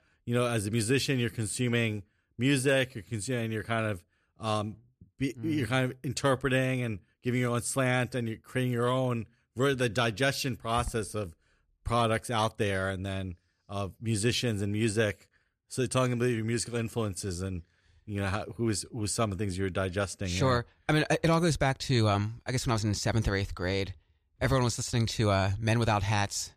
you know as a musician, you're consuming. Music, you're kind of, um, Mm -hmm. you're kind of interpreting and giving your own slant and you're creating your own, the digestion process of products out there and then of musicians and music. So you're talking about your musical influences and, you know, who is, who some of the things you're digesting. Sure. I mean, it all goes back to, um, I guess when I was in seventh or eighth grade, everyone was listening to, uh, Men Without Hats,